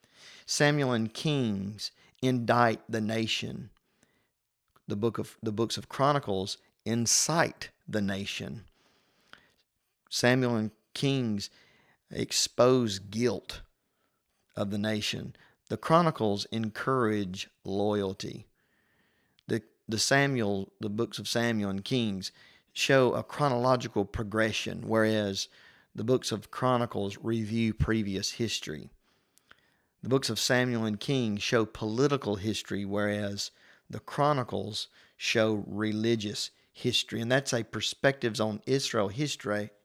Samuel and Kings indict the nation. The, book of, the books of Chronicles incite the nation. Samuel and Kings expose guilt of the nation. The chronicles encourage loyalty. The Samuel, the books of Samuel and Kings, show a chronological progression, whereas the books of Chronicles review previous history. The books of Samuel and Kings show political history, whereas the Chronicles show religious history, and that's a perspectives on Israel history.